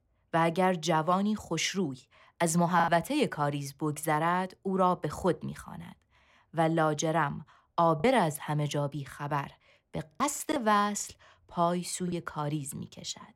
و اگر جوانی خوشروی از محوته کاریز بگذرد او را به خود میخواند و لاجرم آبر از همه جا خبر قصد وصل پای سوی کاریز می